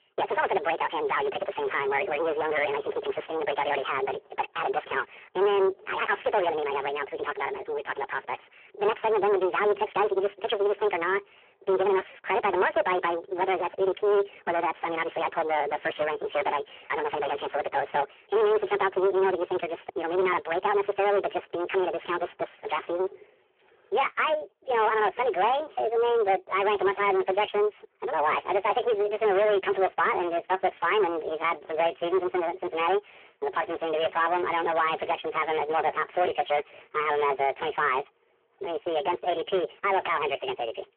yeah. So it's almost like a breakout and value pick at the same time, where, where he is younger, and I think he can sustain the breakout he already had, but but at a discount. And then I, I'll skip over the other name I have right now because we can talk about it when we're talking about prospects. The next segment then would be value picks, guys that you just the pitchers that you just think are not being given enough credit by the market by by whether that's ADP, whether that's I mean obviously I pulled the the first year rankings here, but I I don't know if anybody had a chance to look at those. So any names that jump out to you, Eno that you think are just you know maybe not a breakout necessarily, but just being coming at a discount this this draft season yeah i you know i don't know sunny gray is a name that i ranked much higher than the projections i don't know why i just i think he's just in a really comfortable spot and his stuff looks fine and he's had some great seasons in cincinnati the park doesn't seem to be a problem i don't know why projections have him as more of a top 40 pitcher i have him as a 25 let me see against adp i love kyle hendricks against adp